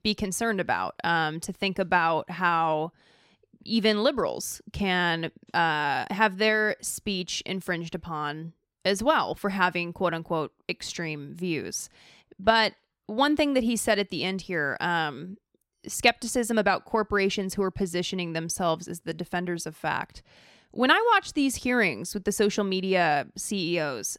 be concerned about. Um, to think about how. Even liberals can uh, have their speech infringed upon as well for having quote unquote extreme views. But one thing that he said at the end here um, skepticism about corporations who are positioning themselves as the defenders of fact. When I watch these hearings with the social media CEOs,